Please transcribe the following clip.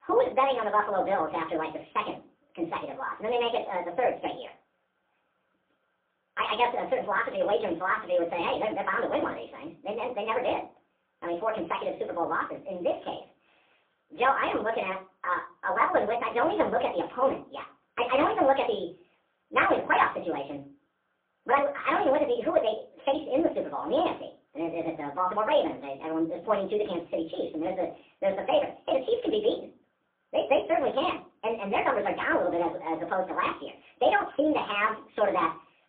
Who was betting on the Buffalo Bills after like the second? Consecutive loss. And then they make it uh, the third straight year. I, I guess a certain philosophy, a wagering philosophy, would say, hey, they're, they're bound to win one of these things. They, ne- they never did. I mean, four consecutive Super Bowl losses. In this case, Joe, I am looking at uh, a level in which I don't even look at the opponent yet. I, I don't even look at the, not only the playoff situation, but I, I don't even look at the, who would they face in the super bowl in the afc is it the baltimore ravens everyone is pointing to the kansas city chiefs and there's the there's the favorite hey the chiefs can be beaten they, they certainly can and, and their numbers are down a little bit as as opposed to last year they don't seem to have sort of that